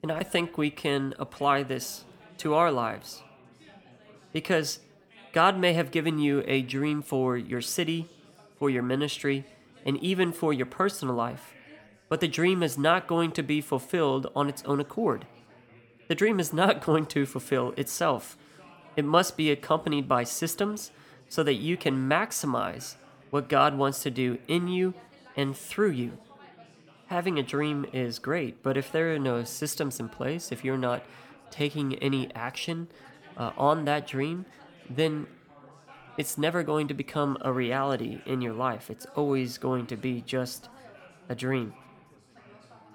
And I think we can apply this to our lives. Because God may have given you a dream for your city, for your ministry, and even for your personal life, but the dream is not going to be fulfilled on its own accord. The dream is not going to fulfill itself. It must be accompanied by systems so that you can maximize what God wants to do in you and through you. Having a dream is great, but if there are no systems in place, if you're not taking any action uh, on that dream, then it's never going to become a reality in your life. It's always going to be just a dream.